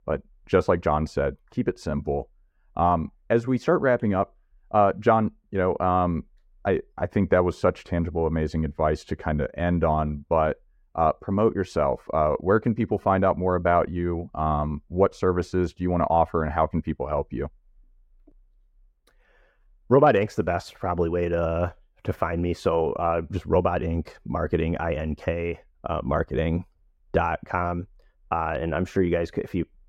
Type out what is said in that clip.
but just like john said keep it simple um, as we start wrapping up uh, john you know um, i i think that was such tangible amazing advice to kind of end on but uh promote yourself uh where can people find out more about you um what services do you want to offer and how can people help you robot is the best probably way to to find me so uh just robot Inc, marketing i n k uh marketing uh and i'm sure you guys could, if you